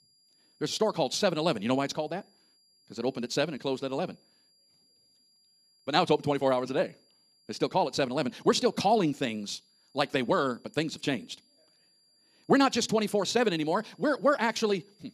There's a store called 7-11. You know why it's called that? Cuz it opened at 7 and closed at 11. But now it's open 24 hours a day. They still call it 7-11. We're still calling things like they were, but things have changed. We're not just 24/7 anymore. We're we're actually